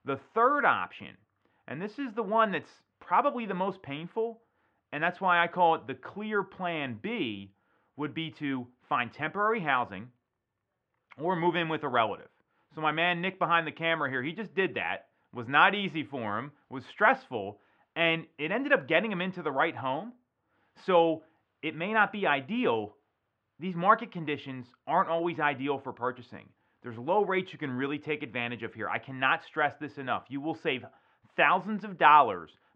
The third option, and this is the one that's probably the most painful, and that's why I call it the clear plan B, would be to find temporary housing or move in with a relative. So, my man Nick behind the camera here, he just did that was not easy for him, was stressful, and it ended up getting him into the right home. So, it may not be ideal. These market conditions aren't always ideal for purchasing. There's low rates you can really take advantage of here. I cannot stress this enough. You will save thousands of dollars